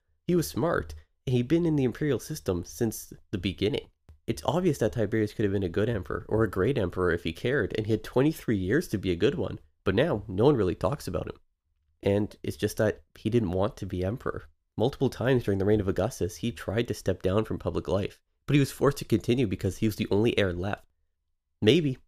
He was smart, and he'd been in the imperial system since the beginning. It's obvious that Tiberius could have been a good emperor, or a great emperor if he cared, and he had 23 years to be a good one, but now no one really talks about him. And it's just that he didn't want to be emperor. Multiple times during the reign of Augustus, he tried to step down from public life, but he was forced to continue because he was the only heir left. Maybe.